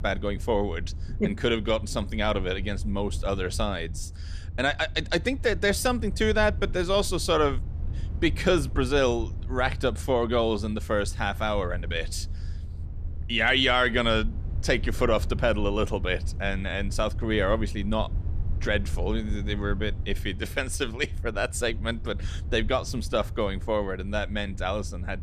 bad going forward and could have gotten something out of it against most other sides?" And I, I I think that there's something to that, but there's also sort of because Brazil racked up four goals in the first half hour and a bit, yeah, you are gonna. Take your foot off the pedal a little bit. And, and South Korea are obviously not dreadful. I mean, they were a bit iffy defensively for that segment, but they've got some stuff going forward. And that meant Allison had